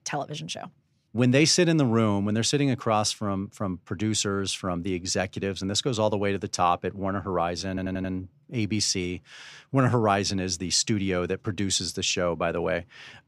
television show? When they sit in the room, when they're sitting across from from producers, from the executives, and this goes all the way to the top at Warner Horizon, ABC. Warner Horizon is the studio that produces the show, by the way.